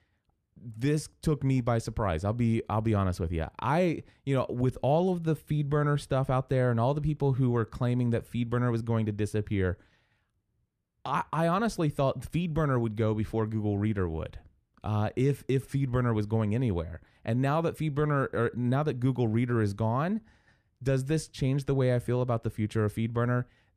this took me by surprise i'll be i'll be honest with you i you know with all of the feedburner stuff out there and all the people who were claiming that feedburner was going to disappear i, I honestly thought feedburner would go before google reader would uh, if if Feedburner was going anywhere, and now that Feedburner, or now that Google Reader is gone, does this change the way I feel about the future of Feedburner?